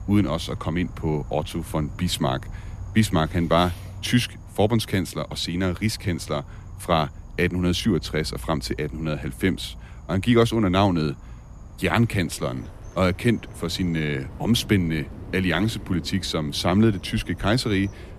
uden også at komme ind på Otto von Bismarck. Bismarck, han var tysk forbundskansler, og senere rigskansler fra 1867 og frem til 1890. Og han gik også under navnet... Jernkansleren og er kendt for sin øh, omspændende alliancepolitik, som samlede det tyske kejseri,